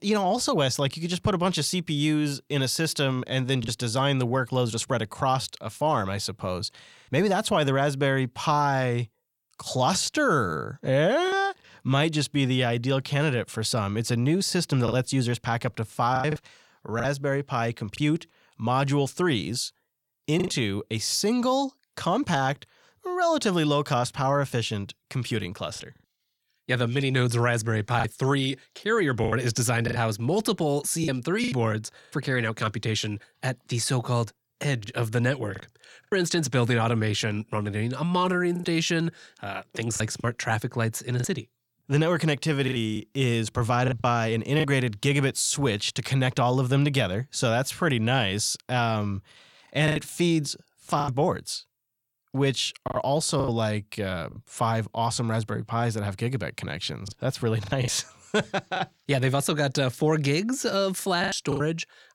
you know, also, Wes, like, you could just put a bunch of CPUs in a system and then just design the workloads to spread across a farm, I suppose. Maybe that's why the Raspberry Pi... Cluster eh? might just be the ideal candidate for some. It's a new system that lets users pack up to five Raspberry Pi Compute Module 3s into a single compact, relatively low cost, power efficient computing cluster. Yeah, the Mini Nodes Raspberry Pi 3 carrier board is designed to house multiple CM3 boards for carrying out computation at the so called Edge of the network. For instance, building automation, running a monitoring station, uh, things like smart traffic lights in a city. The network connectivity is provided by an integrated gigabit switch to connect all of them together. So that's pretty nice. Um, and it feeds five boards, which are also like uh, five awesome Raspberry Pis that have gigabit connections. That's really nice. yeah, they've also got uh, four gigs of flash storage